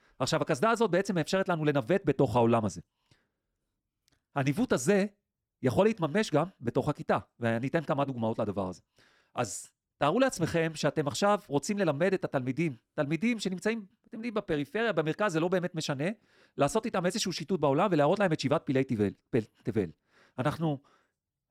עכשיו, הקסדה הזאת בעצם מאפשרת לנו, לנו לנווט בתוך העולם הזה. הניווט הזה יכול להתממש גם בתוך הכיתה, ואני אתן כמה דוגמאות לדבר הזה. אז תארו לעצמכם שאתם עכשיו רוצים ללמד את התלמידים, תלמידים שנמצאים, אתם יודעים, בפריפריה, במרכז, זה לא באמת משנה, לעשות איתם איזשהו שיטוט בעולם ולהראות להם את שבעת פילי תבל. פל, תבל. אנחנו...